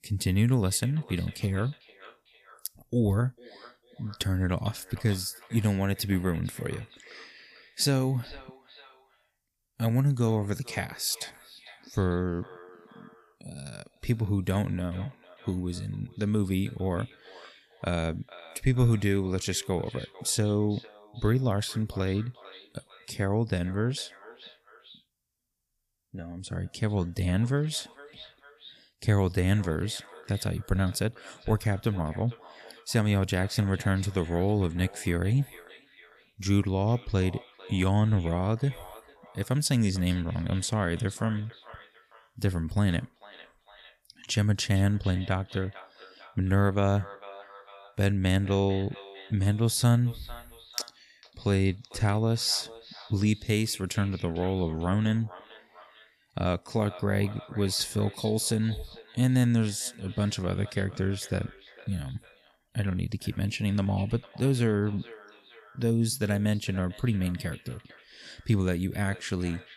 continue to listen if you don't care, or turn it off because you don't want it to be ruined for you. So, I want to go over the cast for uh, people who don't know who was in the movie, or uh, to people who do, let's just go over it. So, Brie Larson played. Carol Danvers No, I'm sorry, Carol Danvers Carol Danvers, that's how you pronounce it, or Captain Marvel. Samuel Jackson returned to the role of Nick Fury. Jude Law played Yon Rog. If I'm saying these names wrong, I'm sorry. They're from a different planet. Gemma Chan played Dr. Minerva. Ben Mandel Mandelson played Talos. Lee Pace returned to the role of Ronan. Uh, Clark Gregg was Phil Coulson. And then there's a bunch of other characters that, you know, I don't need to keep mentioning them all, but those are, those that I mentioned are pretty main characters. People that you actually